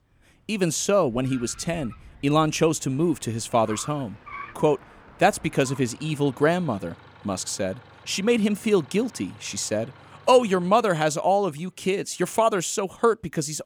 even so when he was ten elon chose to move to his father's home quote that's because of his evil grandmother musk said she made him feel guilty she said Oh, your mother has all of you kids. Your father's so hurt because he's